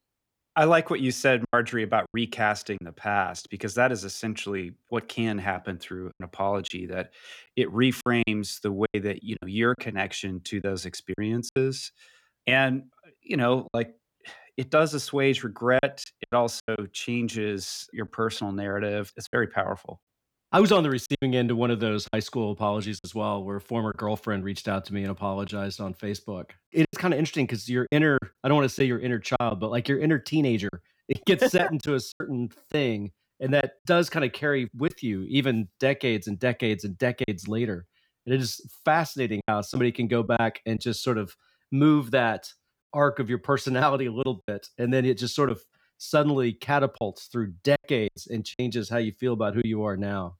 i like what you said marjorie about recasting the past because that is essentially what can happen through an apology that it reframes the way that you know your connection to those experiences and you know like it does assuage regret it also changes your personal narrative it's very powerful I was on the receiving end of one of those high school apologies as well, where a former girlfriend reached out to me and apologized on Facebook. It is kind of interesting because your inner, I don't want to say your inner child, but like your inner teenager, it gets set into a certain thing. And that does kind of carry with you, even decades and decades and decades later. And it is fascinating how somebody can go back and just sort of move that arc of your personality a little bit. And then it just sort of suddenly catapults through decades and changes how you feel about who you are now.